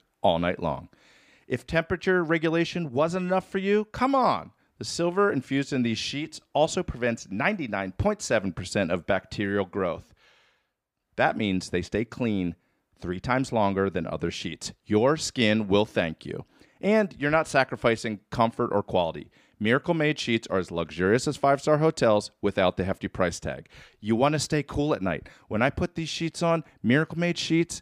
all night long. If temperature regulation wasn't enough for you, come on! The silver infused in these sheets also prevents 99.7% of bacterial growth. That means they stay clean. Three times longer than other sheets. Your skin will thank you. And you're not sacrificing comfort or quality. Miracle Made Sheets are as luxurious as five-star hotels without the hefty price tag. You want to stay cool at night. When I put these sheets on Miracle Made Sheets,